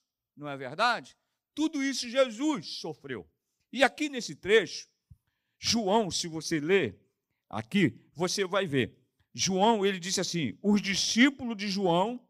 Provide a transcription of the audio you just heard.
não é verdade? Tudo isso Jesus sofreu. E aqui nesse trecho, João, se você ler aqui, você vai ver. João, ele disse assim: os discípulos de João